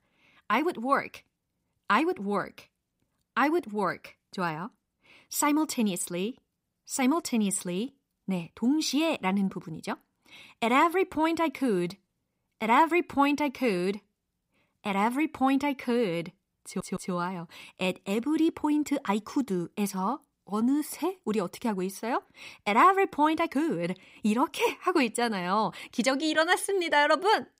I would work. I would work. I would work. 좋아요. simultaneously. simultaneously. 네, 동시에라는 부분이죠. at every point I could. at every point I could. At every point I could. 좋아요. At every point I could에서 어느새? 우리 어떻게 하고 있어요? At every point I could. 이렇게 하고 있잖아요. 기적이 일어났습니다, 여러분.